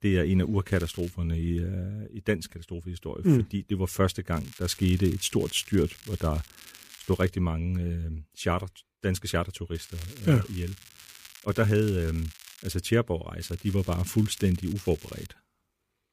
er en af urkatastroferne i, uh, i dansk katastrofehistorie, mm. fordi det var første gang, der skete et stort styrt, hvor der slog rigtig mange uh, charter, danske charterturister uh, ihjel. Og der havde, um, altså Tjerborg-rejser, de var bare fuldstændig uforberedt.